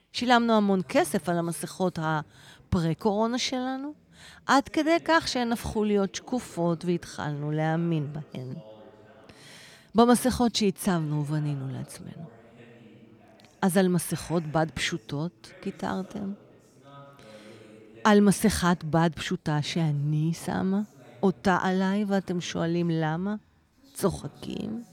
שילמנו המון כסף על המסכות הפרה-קורונה שלנו? עד כדי כך שהן הפכו להיות שקופות והתחלנו להאמין בהן. במסכות שהצבנו ובנינו לעצמנו. אז על מסכות בד פשוטות כיתרתם? על מסכת בד פשוטה שאני שמה אותה עליי ואתם שואלים למה? צוחקים.